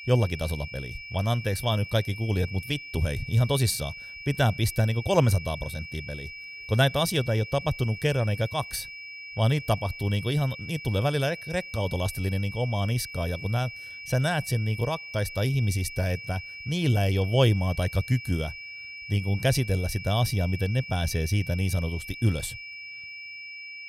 jollakin tasolla peliin, vaan anteeksi vaan nyt kaikki kuulijat, mutta vittu hei, ihan tosissaan, pitää pistää niin kuin 300 prosenttia peliin. Kun näitä asioita ei ole tapahtunut kerran eikä kaksi, vaan niitä tapahtuu niin kuin ihan, niitä tulee välillä rek- rekkaautolastillinen niin omaa niskaa, ja kun nää, sä näet sen niin kuin rakkaista ihmisistä, että niillä ei ole voimaa tai kykyä niin kuin käsitellä sitä asiaa, miten ne pääsee siitä niin sanotusti ylös